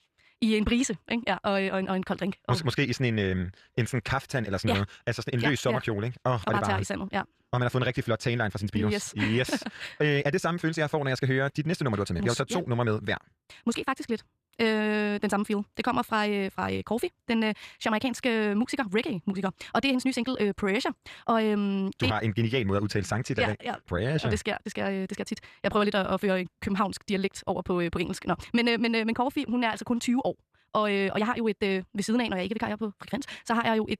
i en brise ikke? Ja, og, øh, og, en, og en kold drink. Og... Mås- måske i sådan en... Øh... En sådan kaftan eller sådan yeah. noget. Altså sådan en løs yeah. sommerkjole, ikke? Oh, og, og bare, det er bare... Tager i sandet. ja. Og oh, man har fået en rigtig flot taneline fra sin spil. Yes. yes. uh, er det samme følelse, jeg får, når jeg skal høre dit næste nummer, du har taget med? Vi har jo taget to yeah. numre med hver. Måske faktisk lidt øh, den samme feel. Det kommer fra Kofi. Uh, fra, uh, den jamaicanske øh, øh, musiker reggae musiker og det er hendes nye single øh, pressure og øh, du det har en genial måde at udtale sangtitlen på ja, ja. pressure og det sker det sker øh, det sker tit jeg prøver lidt at føre føre københavnsk dialekt over på øh, på engelsk Nå. men øh, men øh, men Coffee, hun er altså kun 20 år og, øh, og jeg har jo et øh, ved siden af når jeg er ikke vikarer på frekvens så har jeg jo